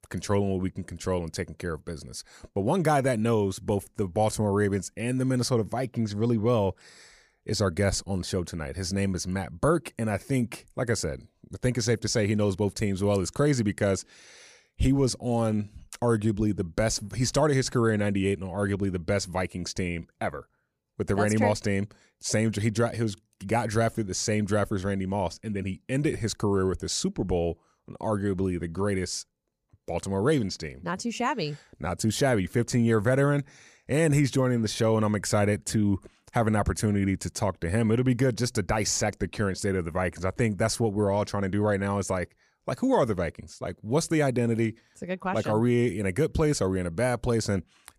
controlling what we can control and taking care of business but one guy that knows both the baltimore ravens and the minnesota vikings really well is our guest on the show tonight? His name is Matt Burke, and I think, like I said, I think it's safe to say he knows both teams well. It's crazy because he was on arguably the best. He started his career in '98 on arguably the best Vikings team ever with the That's Randy true. Moss team. Same, he dra- He was got drafted the same draft as Randy Moss, and then he ended his career with the Super Bowl on arguably the greatest Baltimore Ravens team. Not too shabby. Not too shabby. Fifteen year veteran, and he's joining the show, and I'm excited to have an opportunity to talk to him it'll be good just to dissect the current state of the vikings i think that's what we're all trying to do right now is like like who are the vikings like what's the identity it's a good question like are we in a good place are we in a bad place and